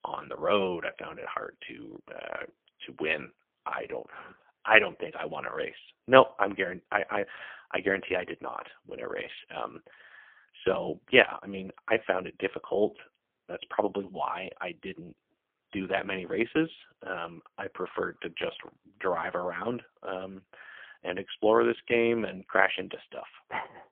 on the road I found it hard to uh to win I don't I don't think I want a race no I'm guarantee, I I I guarantee I did not win a race um so yeah I mean I found it difficult that's probably why I didn't do that many races um I preferred to just drive around um and explore this game and crash into stuff.